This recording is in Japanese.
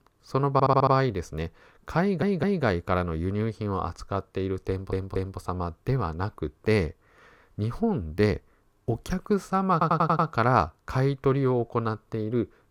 。その場合ですね海外からの輸入品を扱っている店舗様ではなくて日本でお客様から買い取りを行っている